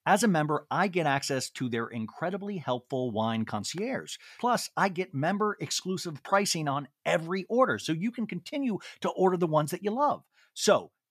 As a member, I get access to their incredibly helpful wine concierge. Plus, I get member exclusive pricing on every order, so you can continue to order the ones that you love. So,